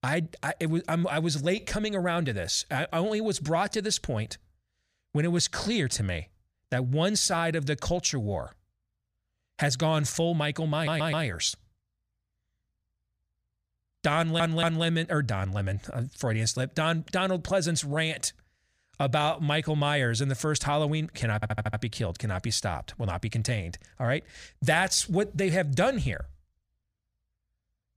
I, it was, I'm, I was late coming around to this. I only was brought to this point when it was clear to me that one side of the culture war has gone full Michael Myers. Don Lemon, or Don Lemon, a Freudian slip, Don, Donald Pleasant's rant about Michael Myers in the first Halloween cannot be killed, cannot be stopped, will not be contained. All right. That's what they have done here.